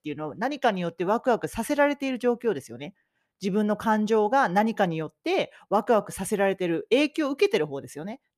ていうのは何かによってワクワクさせられている状況ですよね。自分の感情が何かによってワクワクさせられてる影響を受けてる方ですよね